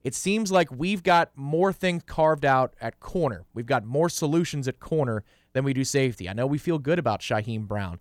It seems like we've got more things carved out at corner. We've got more solutions at corner than we do safety. I know we feel good about Shaheem Brown.